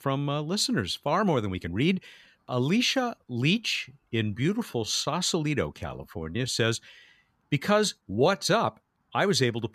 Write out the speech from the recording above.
from uh, listeners, far more than we can read. Alicia Leach in beautiful Sausalito, California says, Because What's Up? I was able to